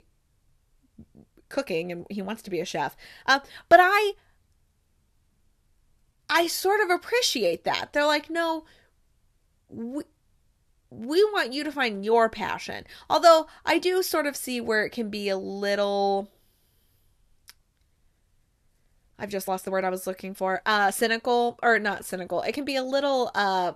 cooking and he wants to be a chef uh, but i i sort of appreciate that they're like no we, we want you to find your passion although i do sort of see where it can be a little I've just lost the word I was looking for. Uh cynical or not cynical. It can be a little uh